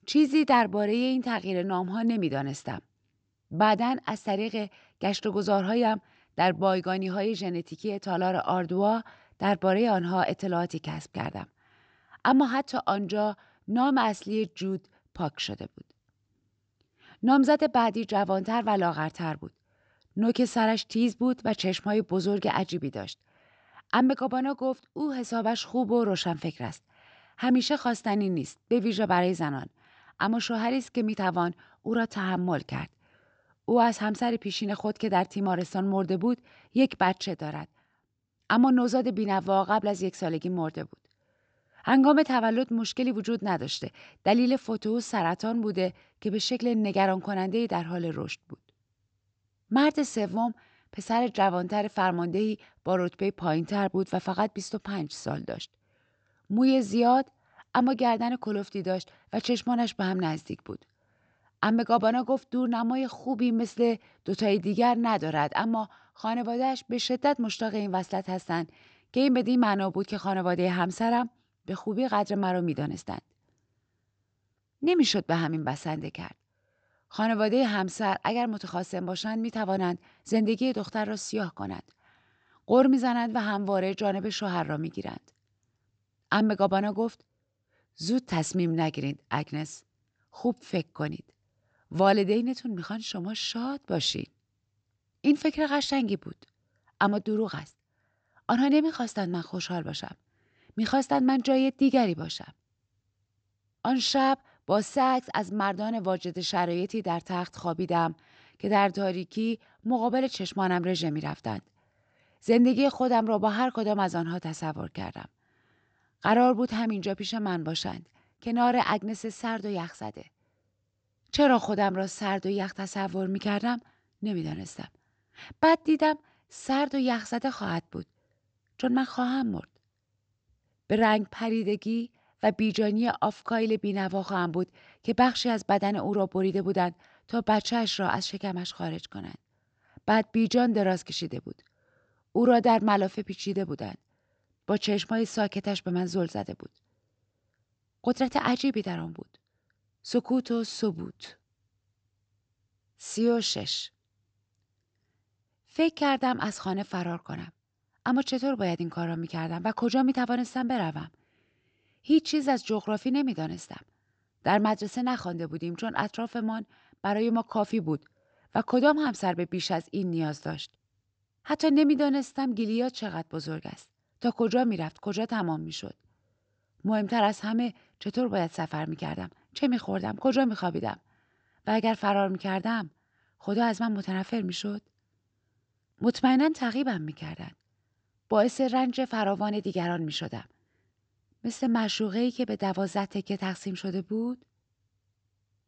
چیزی درباره این تغییر نام ها نمیدانستم بعدا از طریق گشت و در بایگانی های ژنتیکی تالار آردوا درباره آنها اطلاعاتی کسب کردم اما حتی آنجا نام اصلی جود پاک شده بود نامزد بعدی جوانتر و لاغرتر بود نوک سرش تیز بود و چشم بزرگ عجیبی داشت اما بکابانا گفت او حسابش خوب و روشن فکر است همیشه خواستنی نیست به ویژه برای زنان اما شوهری است که میتوان او را تحمل کرد او از همسر پیشین خود که در تیمارستان مرده بود یک بچه دارد اما نوزاد بینوا قبل از یک سالگی مرده بود هنگام تولد مشکلی وجود نداشته دلیل فوتو و سرطان بوده که به شکل نگران کننده در حال رشد بود مرد سوم پسر جوانتر فرماندهی با رتبه پایینتر بود و فقط 25 سال داشت موی زیاد اما گردن کلوفتی داشت و چشمانش به هم نزدیک بود. امه گابانا گفت دور نمای خوبی مثل دوتای دیگر ندارد اما خانوادهش به شدت مشتاق این وصلت هستند که این بدین معنا بود که خانواده همسرم به خوبی قدر مرا میدانستند. نمیشد به همین بسنده کرد. خانواده همسر اگر متخاصم باشند می توانند زندگی دختر را سیاه کنند. قر میزنند و همواره جانب شوهر را می گیرند. گفت زود تصمیم نگیرید اگنس خوب فکر کنید والدینتون میخوان شما شاد باشید این فکر قشنگی بود اما دروغ است آنها نمیخواستند من خوشحال باشم میخواستند من جای دیگری باشم آن شب با سکس از مردان واجد شرایطی در تخت خوابیدم که در تاریکی مقابل چشمانم رژه میرفتند زندگی خودم را با هر کدام از آنها تصور کردم قرار بود همینجا پیش من باشند کنار اگنس سرد و یخ زده چرا خودم را سرد و یخ تصور می کردم نمی دارستم. بعد دیدم سرد و یخ زده خواهد بود چون من خواهم مرد به رنگ پریدگی و بیجانی آفکایل بینوا خواهم بود که بخشی از بدن او را بریده بودند تا بچهش را از شکمش خارج کنند بعد بیجان دراز کشیده بود او را در ملافه پیچیده بودند با چشمای ساکتش به من زل زده بود. قدرت عجیبی در آن بود. سکوت و سبوت. سی و شش فکر کردم از خانه فرار کنم. اما چطور باید این کار را می کردم و کجا می توانستم بروم؟ هیچ چیز از جغرافی نمیدانستم در مدرسه نخوانده بودیم چون اطرافمان برای ما کافی بود و کدام همسر به بیش از این نیاز داشت. حتی نمیدانستم دانستم چقدر بزرگ است. تا کجا می رفت؟ کجا تمام می شد؟ مهمتر از همه چطور باید سفر می کردم؟ چه می خوردم؟ کجا میخوابیدم. و اگر فرار می کردم خدا از من متنفر می مطمئنا تقیبم می کردن. باعث رنج فراوان دیگران می شدم. مثل مشروقه که به دوازت تکه تقسیم شده بود؟